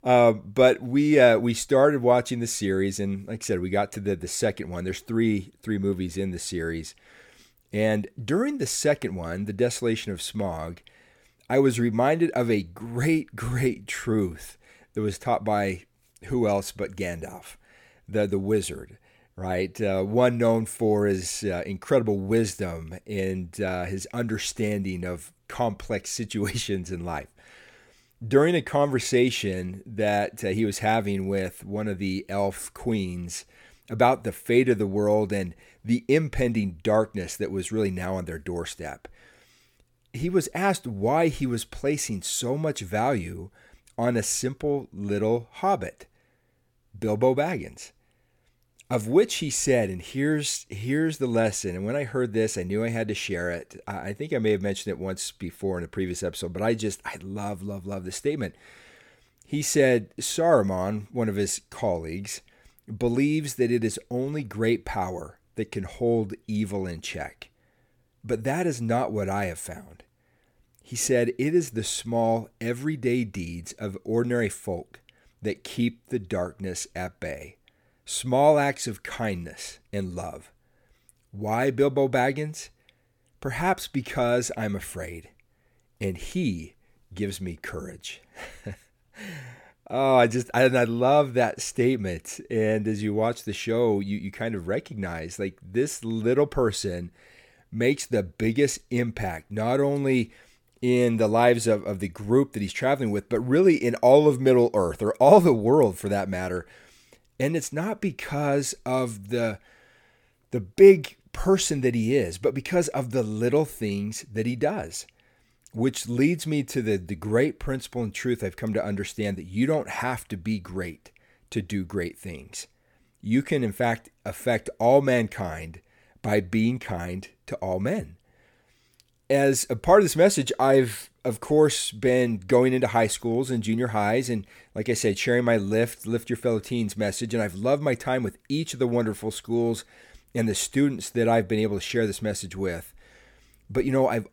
uh, but we, uh, we started watching the series and like i said we got to the, the second one there's three, three movies in the series and during the second one the desolation of smog i was reminded of a great great truth that was taught by who else but gandalf the, the wizard Right, uh, one known for his uh, incredible wisdom and uh, his understanding of complex situations in life. During a conversation that uh, he was having with one of the elf queens about the fate of the world and the impending darkness that was really now on their doorstep, he was asked why he was placing so much value on a simple little hobbit, Bilbo Baggins. Of which he said, and here's here's the lesson, and when I heard this, I knew I had to share it. I think I may have mentioned it once before in a previous episode, but I just I love, love, love this statement. He said, Saruman, one of his colleagues, believes that it is only great power that can hold evil in check. But that is not what I have found. He said, It is the small, everyday deeds of ordinary folk that keep the darkness at bay small acts of kindness and love why bilbo baggins perhaps because i'm afraid and he gives me courage oh i just I, and I love that statement and as you watch the show you you kind of recognize like this little person makes the biggest impact not only in the lives of, of the group that he's traveling with but really in all of middle earth or all the world for that matter and it's not because of the, the big person that he is, but because of the little things that he does, which leads me to the, the great principle and truth I've come to understand that you don't have to be great to do great things. You can, in fact, affect all mankind by being kind to all men. As a part of this message I've of course been going into high schools and junior highs and like I said sharing my lift lift your fellow teens message and I've loved my time with each of the wonderful schools and the students that I've been able to share this message with but you know I've